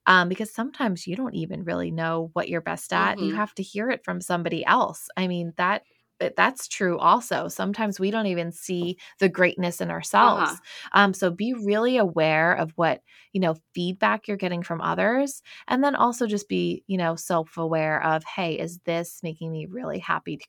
um, because sometimes you don't even really know what you're best at. Mm-hmm. You have to hear it from somebody else. I mean, that. But that's true also. Sometimes we don't even see the greatness in ourselves. Uh-huh. Um, so be really aware of what, you know, feedback you're getting from others. And then also just be, you know, self aware of, hey, is this making me really happy to